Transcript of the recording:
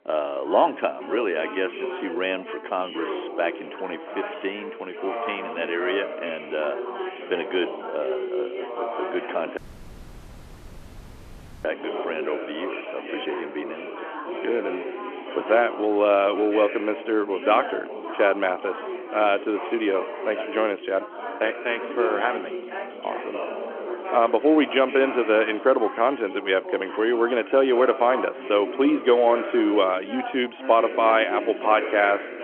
a uh, long time, really, i guess, since he ran for congress back in 2015, 2014, in that area, and uh, been a good, uh, a, a good contact, good friend over the years. i appreciate him being in with us. good. and with that, we'll, uh, we'll welcome mr. Well, dr. Chad Mathis uh, to the studio. Thanks for joining us, Chad. Th- thanks for having me. Awesome. Uh, before we jump into the incredible content that we have coming for you, we're going to tell you where to find us. So please go on to uh, YouTube, Spotify, Apple Podcasts.